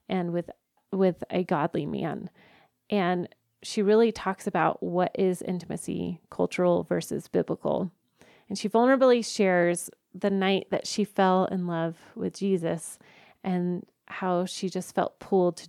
and with with a godly man and she really talks about what is intimacy, cultural versus biblical. And she vulnerably shares the night that she fell in love with Jesus and how she just felt pulled to